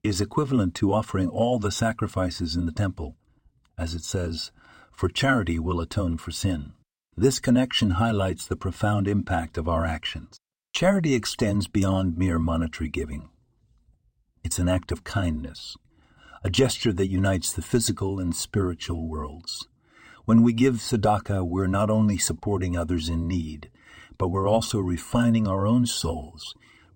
is equivalent to offering all the sacrifices in the temple, as it says, for charity will atone for sin. This connection highlights the profound impact of our actions. Charity extends beyond mere monetary giving. It's an act of kindness, a gesture that unites the physical and spiritual worlds. When we give tzedakah, we're not only supporting others in need, but we're also refining our own souls,